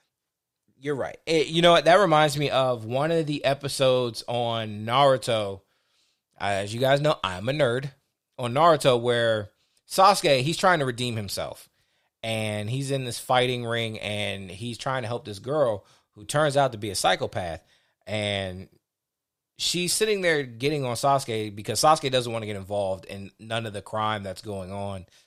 You're right. It, you know what? That reminds me of one of the episodes on Naruto. As you guys know, I'm a nerd on Naruto, where Sasuke he's trying to redeem himself, and he's in this fighting ring, and he's trying to help this girl. Who turns out to be a psychopath, and she's sitting there getting on Sasuke because Sasuke doesn't want to get involved in none of the crime that's going on,